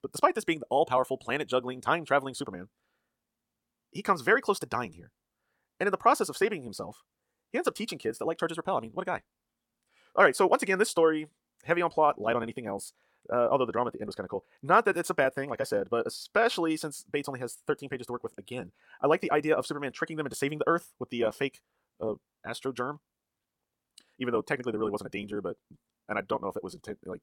but despite this being the all-powerful planet juggling time traveling superman he comes very close to dying here and in the process of saving himself he ends up teaching kids that like charges repel I mean what a guy all right, so once again, this story heavy on plot, light on anything else. Uh, although the drama at the end was kind of cool, not that it's a bad thing, like I said. But especially since Bates only has thirteen pages to work with again, I like the idea of Superman tricking them into saving the Earth with the uh, fake uh, Astro Germ. Even though technically there really wasn't a danger, but and I don't know if it was intent